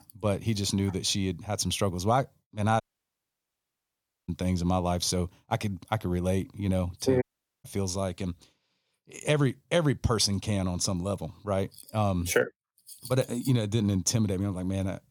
but he just knew that she had had some struggles. Well, I, and I, I'd, some things in my life, so I could I could relate, you know, to yeah. that feels like and every, every person can on some level. Right. Um, sure. but uh, you know, it didn't intimidate me. I'm like, man, I, I